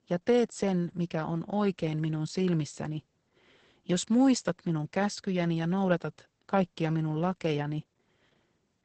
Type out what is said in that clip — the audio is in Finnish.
ja teet sen, mikä on oikein minun silmissäni, jos muistat minun käskyjäni ja noudatat kaikkia minun lakejani,